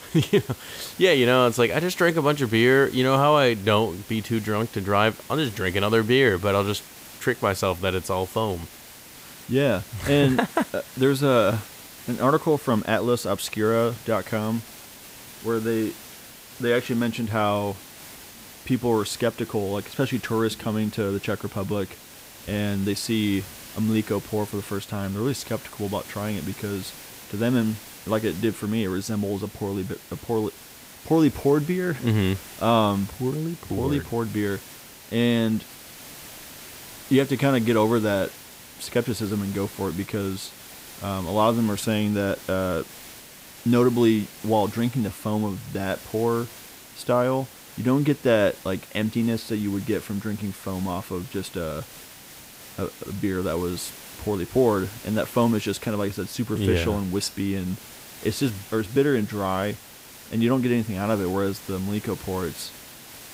yeah you know it's like i just drank a bunch of beer you know how i don't be too drunk to drive i'll just drink another beer but i'll just trick myself that it's all foam yeah and there's a an article from atlasobscura.com where they they actually mentioned how People are skeptical, like especially tourists coming to the Czech Republic, and they see a mliko pour for the first time. They're really skeptical about trying it because to them, and like it did for me, it resembles a poorly a poorly poorly poured beer. Mm-hmm. Um, poorly, poured. poorly poured beer, and you have to kind of get over that skepticism and go for it because um, a lot of them are saying that, uh, notably, while drinking the foam of that pour style. You don't get that like emptiness that you would get from drinking foam off of just a a, a beer that was poorly poured, and that foam is just kind of like I said, superficial yeah. and wispy, and it's just or it's bitter and dry, and you don't get anything out of it. Whereas the Malico ports,